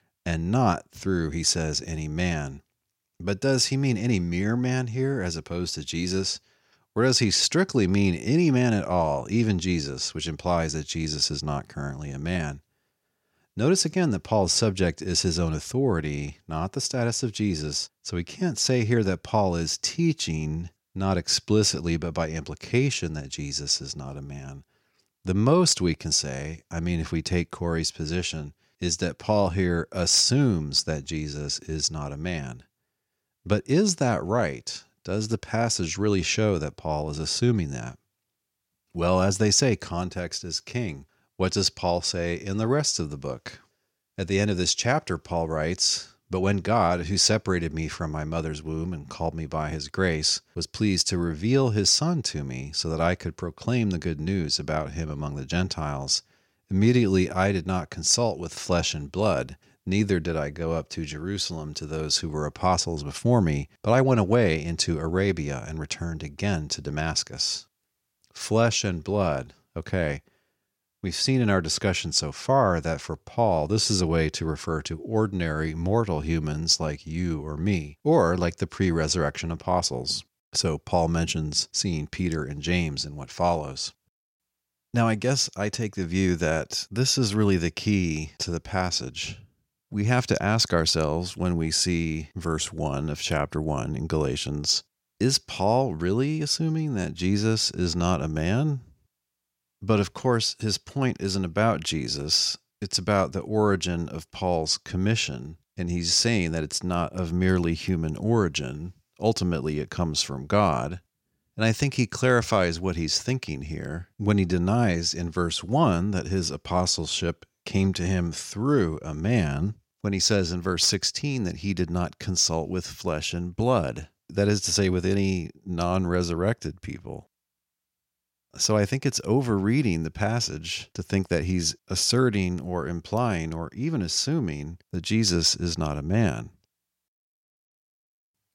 and not through, he says, any man. But does he mean any mere man here as opposed to Jesus? Or does he strictly mean any man at all, even Jesus, which implies that Jesus is not currently a man? Notice again that Paul's subject is his own authority, not the status of Jesus. So we can't say here that Paul is teaching, not explicitly, but by implication, that Jesus is not a man. The most we can say, I mean, if we take Corey's position, is that Paul here assumes that Jesus is not a man. But is that right? Does the passage really show that Paul is assuming that? Well, as they say, context is king. What does Paul say in the rest of the book? At the end of this chapter, Paul writes But when God, who separated me from my mother's womb and called me by his grace, was pleased to reveal his Son to me so that I could proclaim the good news about him among the Gentiles, immediately I did not consult with flesh and blood. Neither did I go up to Jerusalem to those who were apostles before me, but I went away into Arabia and returned again to Damascus. Flesh and blood. Okay. We've seen in our discussion so far that for Paul, this is a way to refer to ordinary mortal humans like you or me, or like the pre resurrection apostles. So Paul mentions seeing Peter and James in what follows. Now I guess I take the view that this is really the key to the passage. We have to ask ourselves when we see verse 1 of chapter 1 in Galatians, is Paul really assuming that Jesus is not a man? But of course, his point isn't about Jesus. It's about the origin of Paul's commission. And he's saying that it's not of merely human origin. Ultimately, it comes from God. And I think he clarifies what he's thinking here when he denies in verse 1 that his apostleship came to him through a man. When he says in verse 16 that he did not consult with flesh and blood, that is to say, with any non resurrected people. So I think it's overreading the passage to think that he's asserting or implying or even assuming that Jesus is not a man.